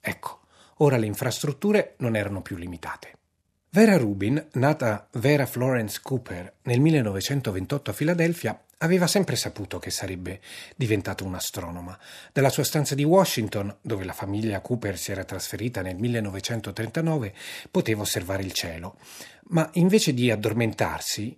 Ecco, ora le infrastrutture non erano più limitate. Vera Rubin, nata Vera Florence Cooper nel 1928 a Filadelfia. Aveva sempre saputo che sarebbe diventato un astronoma. Dalla sua stanza di Washington, dove la famiglia Cooper si era trasferita nel 1939, poteva osservare il cielo. Ma invece di addormentarsi,